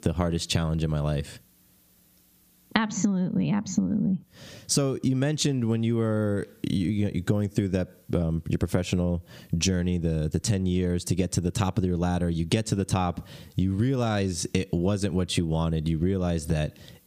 the hardest challenge in my life." Absolutely, absolutely. So you mentioned when you were going through that um, your professional journey, the the ten years to get to the top of your ladder. You get to the top, you realize it wasn't what you wanted. You realize that